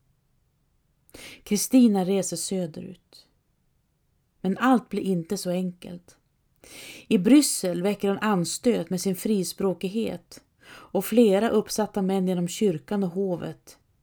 Kristina reser söderut, men allt blir inte så enkelt. I Bryssel väcker hon anstöt med sin frispråkighet och flera uppsatta män genom kyrkan och hovet